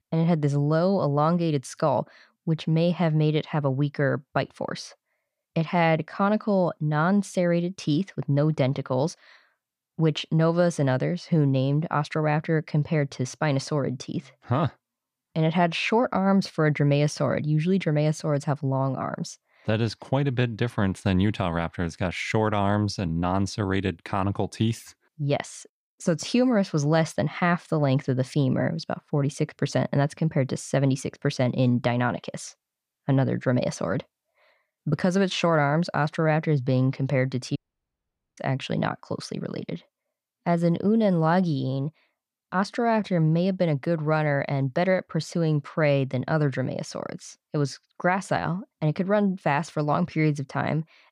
and it had this low, elongated skull, which may have made it have a weaker bite force. It had conical, non-serrated teeth with no denticles. Which Novas and others who named Ostroraptor compared to Spinosaurid teeth. Huh. And it had short arms for a Dromaeosaurid. Usually, Dromaeosaurids have long arms. That is quite a bit different than Utah Raptor. It's got short arms and non serrated conical teeth. Yes. So, its humerus was less than half the length of the femur, it was about 46%. And that's compared to 76% in Deinonychus, another Dromaeosaurid. Because of its short arms, Ostroraptor is being compared to T-Rex, it's actually not closely related. As an Unanlagyene, Ostroraptor may have been a good runner and better at pursuing prey than other dromaeosaurs. It was gracile, and it could run fast for long periods of time,